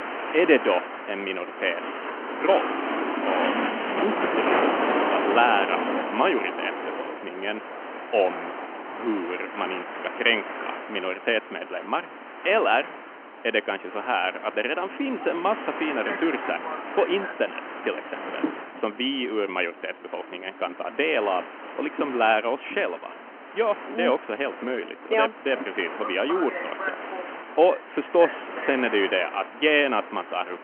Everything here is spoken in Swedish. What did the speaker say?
är det då en minoritetsroll och uppdrag, att lära majoritetsbefolkningen om hur man inte ska kränka minoritetsmedlemmar, eller är det kanske så här, att det redan finns en massa fina resurser på Internet till exempel, som vi ur majoritetsbefolkningen kan ta del av och liksom lära oss själva. Ja, det är också helt möjligt. Och det, det är precis vad vi har gjort också. Och förstås, sen är det ju det att genast man tar